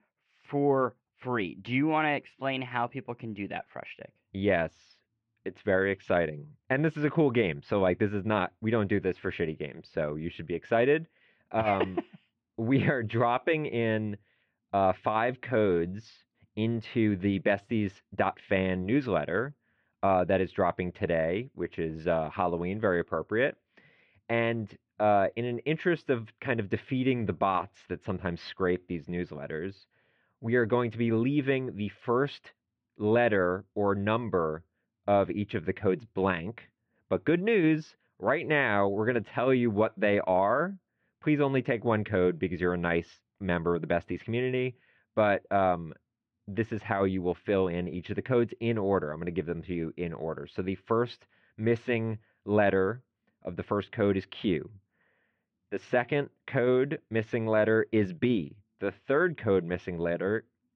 for free. Do you want to explain how people can do that, Fresh Dick? Yes, it's very exciting. And this is a cool game. So, like, this is not, we don't do this for shitty games. So, you should be excited. Um, we are dropping in. Uh, five codes into the besties.fan newsletter uh, that is dropping today, which is uh, Halloween, very appropriate. And uh, in an interest of kind of defeating the bots that sometimes scrape these newsletters, we are going to be leaving the first letter or number of each of the codes blank. But good news, right now we're going to tell you what they are. Please only take one code because you're a nice. Member of the besties community, but um, this is how you will fill in each of the codes in order. I'm going to give them to you in order. So the first missing letter of the first code is Q. The second code missing letter is B. The third code missing letter